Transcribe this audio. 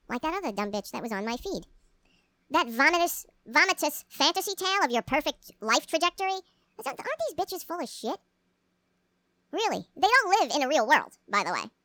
like that other dumb bitch that was on my feed that vomitous vomitous fantasy tale of your perfect life trajectory. That's, aren't these bitches full of shit really they don't live in a real world by the way